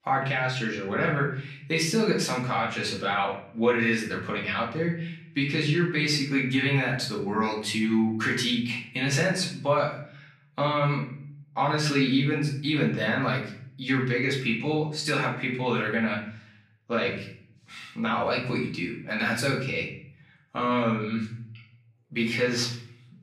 podcasters or whatever, they still get some conscious about what it is that they're putting out there because you're basically giving that to the world to critique in a sense, but um honestly, even, even then, like your biggest people still have people that are gonna like not like what you do and that's okay um because